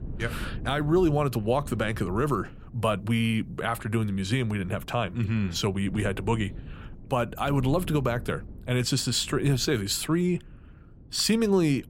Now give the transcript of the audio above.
yeah. And I really wanted to walk the bank of the river, but we, after doing the museum, we didn't have time, mm-hmm. so we, we had to boogie. But I would love to go back there. And it's just this you know, say these three seemingly